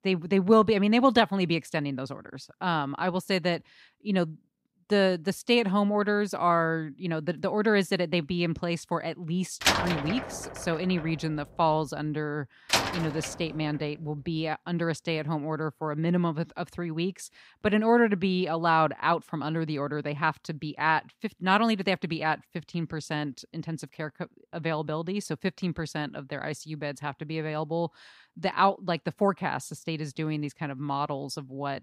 they, they will be i mean they will definitely be extending those orders Um, i will say that you know the the stay at home orders are you know the, the order is that they be in place for at least three weeks so any region that falls under you know the state mandate will be under a stay-at-home order for a minimum of, of three weeks but in order to be allowed out from under the order they have to be at not only do they have to be at 15% intensive care co- availability so 15% of their icu beds have to be available the out like the forecast the state is doing these kind of models of what